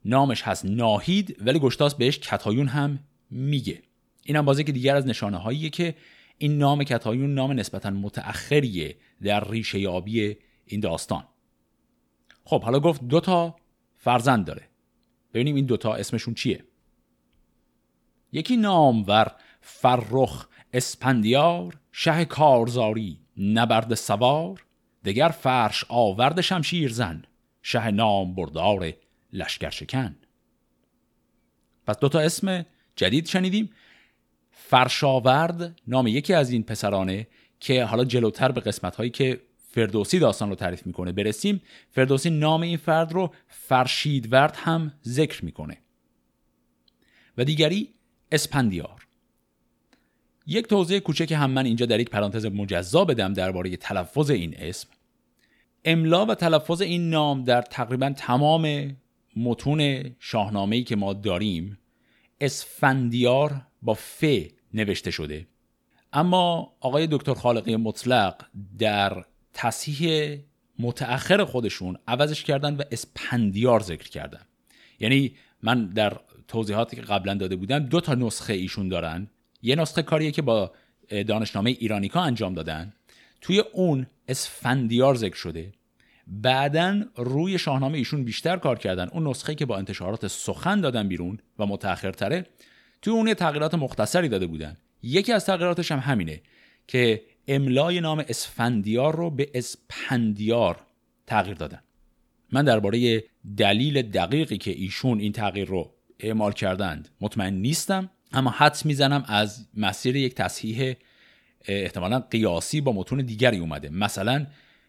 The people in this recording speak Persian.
نامش هست ناهید ولی گشتاسب بهش کتایون هم میگه اینم بازه که دیگر از نشانه هایی که این نام کتایون نام نسبتاً متأخریه در ریشه یابی این داستان خب حالا گفت دوتا فرزند داره ببینیم این دوتا اسمشون چیه یکی نام فرخ اسپندیار شه کارزاری نبرد سوار دگر فرش آورد شمشیر زن شه نام بردار لشکر شکن پس دوتا اسم جدید شنیدیم فرشاورد نام یکی از این پسرانه که حالا جلوتر به قسمت هایی که فردوسی داستان رو تعریف میکنه برسیم فردوسی نام این فرد رو فرشیدورد هم ذکر میکنه و دیگری اسپندیار یک توضیح کوچک که هم من اینجا در یک پرانتز مجزا بدم درباره تلفظ این اسم املا و تلفظ این نام در تقریبا تمام متون شاهنامه‌ای که ما داریم اسفندیار با ف نوشته شده اما آقای دکتر خالقی مطلق در تصحیح متأخر خودشون عوضش کردن و اسپندیار ذکر کردن یعنی من در توضیحاتی که قبلا داده بودم دو تا نسخه ایشون دارن یه نسخه کاریه که با دانشنامه ایرانیکا انجام دادن توی اون اسفندیار ذکر شده بعدا روی شاهنامه ایشون بیشتر کار کردن اون نسخه که با انتشارات سخن دادن بیرون و متأخرتره تو اون تغییرات مختصری داده بودن یکی از تغییراتش هم همینه که املای نام اسفندیار رو به اسپندیار تغییر دادن من درباره دلیل دقیقی که ایشون این تغییر رو اعمال کردند مطمئن نیستم اما حدس میزنم از مسیر یک تصحیح احتمالا قیاسی با متون دیگری اومده مثلا